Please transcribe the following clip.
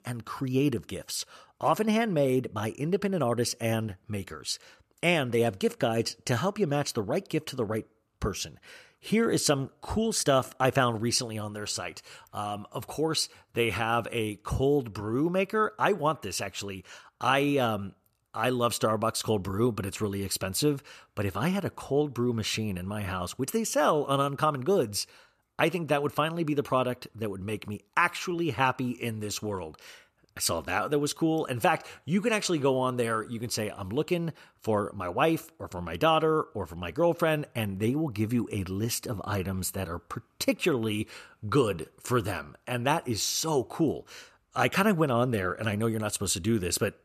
and creative gifts, often handmade by independent artists and makers. And they have gift guides to help you match the right gift to the right person. Here is some cool stuff I found recently on their site. Um, of course, they have a cold brew maker. I want this actually. I um, I love Starbucks cold brew, but it's really expensive. But if I had a cold brew machine in my house, which they sell on Uncommon Goods, I think that would finally be the product that would make me actually happy in this world. I saw that that was cool. In fact, you can actually go on there. You can say, I'm looking for my wife or for my daughter or for my girlfriend, and they will give you a list of items that are particularly good for them. And that is so cool. I kind of went on there, and I know you're not supposed to do this, but